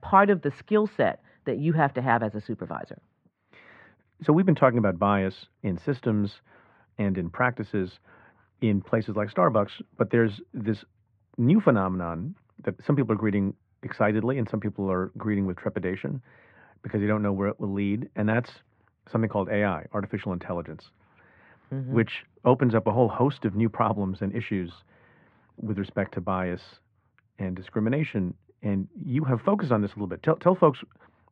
part of the skill set that you have to have as a supervisor. So we've been talking about bias in systems and in practices in places like Starbucks, but there's this new phenomenon that some people are greeting excitedly and some people are greeting with trepidation because they don't know where it will lead and that's something called ai artificial intelligence mm-hmm. which opens up a whole host of new problems and issues with respect to bias and discrimination and you have focused on this a little bit tell, tell folks